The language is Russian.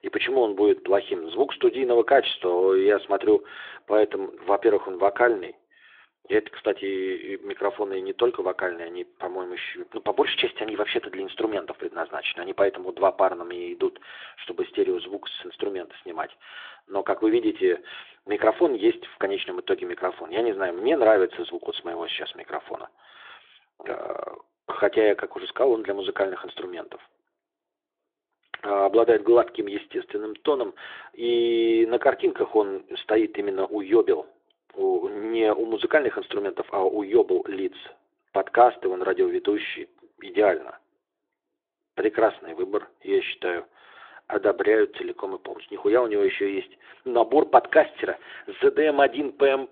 И почему он будет плохим? Звук студийного качества, я смотрю, поэтому, во-первых, он вокальный, и это, кстати, микрофоны не только вокальные, они, по-моему, еще. Ну, по большей части, они вообще-то для инструментов предназначены. Они поэтому два и идут, чтобы стереозвук с инструмента снимать. Но, как вы видите, микрофон есть в конечном итоге микрофон. Я не знаю, мне нравится звук вот с моего сейчас микрофона. Хотя я, как уже сказал, он для музыкальных инструментов. Обладает гладким, естественным тоном. И на картинках он стоит именно у Йобил. Не у музыкальных инструментов, а у ебл лиц. Подкасты, он радиоведущий идеально. Прекрасный выбор, я считаю. Одобряют целиком и полностью. Нихуя у него еще есть набор подкастера ZDM1